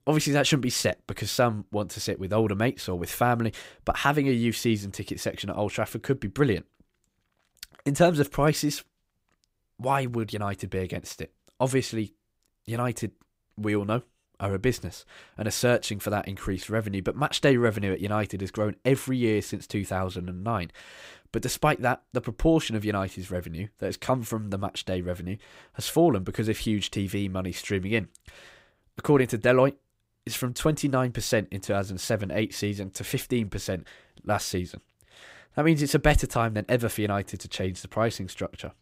Obviously, that shouldn't be set because some want to sit with older mates or with family, but having a youth season ticket section at Old Trafford could be brilliant. In terms of prices, why would United be against it? Obviously, United, we all know, are a business and are searching for that increased revenue, but match day revenue at United has grown every year since 2009. But despite that, the proportion of United's revenue that has come from the match day revenue has fallen because of huge TV money streaming in. According to Deloitte, it's from 29% in 2007-8 season to 15% last season. that means it's a better time than ever for united to change the pricing structure.